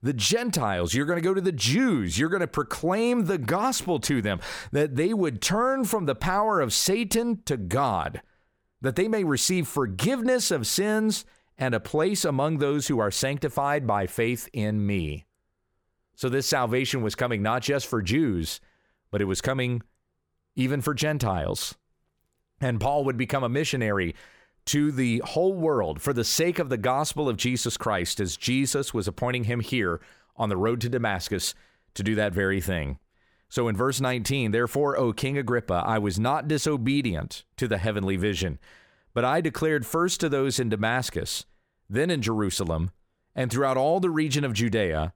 the Gentiles. You're going to go to the Jews. You're going to proclaim the gospel to them that they would turn from the power of Satan to God, that they may receive forgiveness of sins and a place among those who are sanctified by faith in me. So, this salvation was coming not just for Jews, but it was coming even for Gentiles. And Paul would become a missionary. To the whole world for the sake of the gospel of Jesus Christ, as Jesus was appointing him here on the road to Damascus to do that very thing. So in verse 19, therefore, O King Agrippa, I was not disobedient to the heavenly vision, but I declared first to those in Damascus, then in Jerusalem, and throughout all the region of Judea,